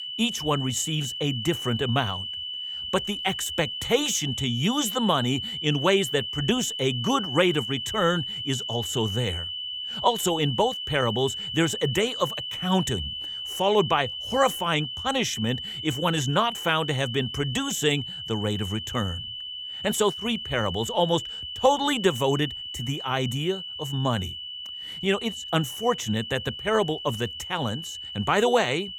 each one receives a different amount. But the expectation to use the money in ways that produce a good rate of return is also there. Also, in both parables, there's a day of accounting, followed by horrifying punishment if one is not found to have been producing the rate of return. And so, three parables almost totally devoted to the idea of money. You know, it's unfortunate that the parable of the talents, and by the way,